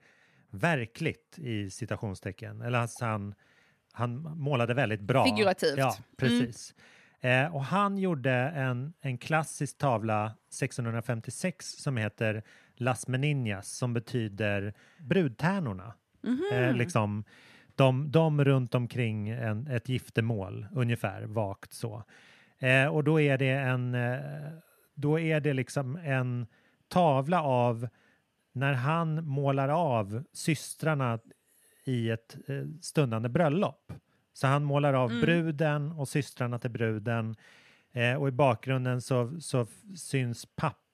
'verkligt' i citationstecken. Eller alltså, han han målade väldigt bra. Figurativt. Ja, precis. Mm. Eh, och Han gjorde en, en klassisk tavla 1656 som heter Las Meninas som betyder “brudtärnorna”. Mm-hmm. Eh, liksom, de, de runt omkring en, ett giftermål, ungefär vakt så. Eh, och då är det, en, eh, då är det liksom en tavla av... När han målar av systrarna i ett stundande bröllop. Så han målar av mm. bruden och systrarna till bruden eh, och i bakgrunden så, så syns